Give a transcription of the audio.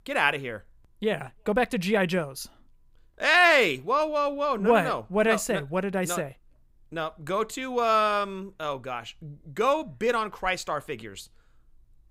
Get out of here. Yeah. Go back to G.I. Joe's. Hey, whoa, whoa, whoa. No, what? No, no. What no, no. What did I say? What did I say? No. Go to, um, oh gosh, go bid on Chrystar figures.